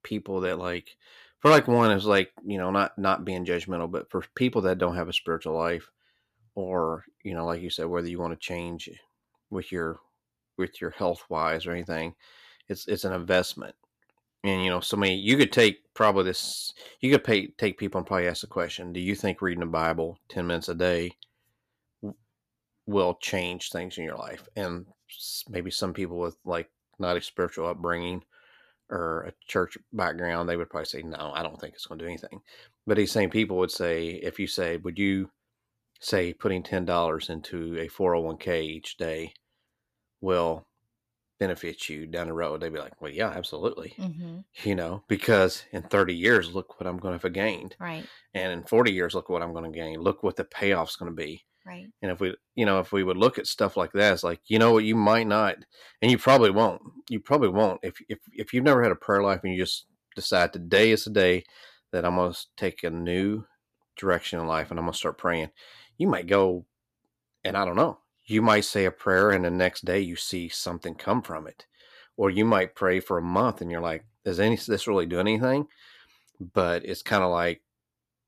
people that like for like one is like you know not not being judgmental but for people that don't have a spiritual life or you know like you said whether you want to change with your with your health wise or anything it's it's an investment and you know so many you could take probably this you could pay take people and probably ask the question do you think reading the bible 10 minutes a day w- will change things in your life and s- maybe some people with like not a spiritual upbringing or a church background they would probably say no i don't think it's going to do anything but these same people would say if you say would you say putting $10 into a 401k each day will Benefit you down the road, they'd be like, "Well, yeah, absolutely." Mm-hmm. You know, because in thirty years, look what I'm going to have gained, right? And in forty years, look what I'm going to gain. Look what the payoff's going to be, right? And if we, you know, if we would look at stuff like that, it's like, you know, what you might not, and you probably won't. You probably won't. If, if if you've never had a prayer life and you just decide today is the day that I'm going to take a new direction in life and I'm going to start praying, you might go, and I don't know. You might say a prayer, and the next day you see something come from it, or you might pray for a month, and you're like, "Does any this really do anything?" But it's kind of like